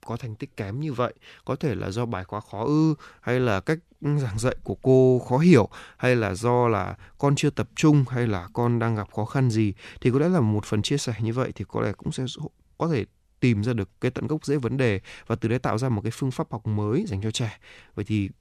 có thành tích kém như vậy. Có thể là do bài quá khó ư hay là cách giảng dạy của cô khó hiểu hay là do là con chưa tập trung hay là con đang gặp khó khăn gì. Thì có lẽ là một phần chia sẻ như vậy thì có lẽ cũng sẽ có thể tìm ra được cái tận gốc dễ vấn đề và từ đấy tạo ra một cái phương pháp học mới dành cho trẻ. Vậy thì